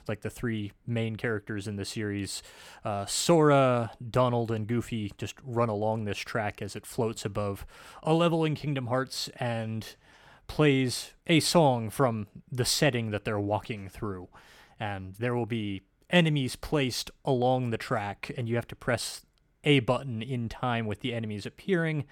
like the three main characters in the series, uh, Sora, Donald, and Goofy, just run along this track as it floats above a level in Kingdom Hearts, and plays a song from the setting that they're walking through, and there will be. Enemies placed along the track, and you have to press a button in time with the enemies appearing